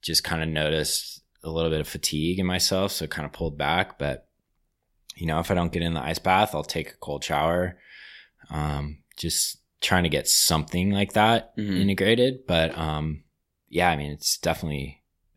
just kind of noticed a little bit of fatigue in myself, so I kind of pulled back. But you know, if I don't get in the ice bath, I'll take a cold shower. Um, just trying to get something like that mm-hmm. integrated. But um, yeah, I mean, it's definitely